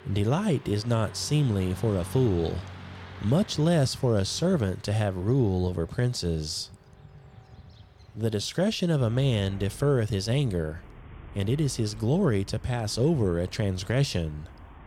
Delight is not seemly for a fool, much less for a servant to have rule over princes. The discretion of a man deferreth his anger, and it is his glory to pass over a transgression.